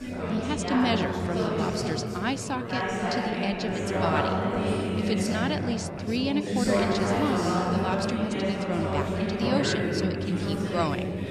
he has to measure from the lobster's eye socket to the edge of its body. If it's not at least three and a quarter inches long, the lobster has to be thrown back into the ocean so it can keep growing.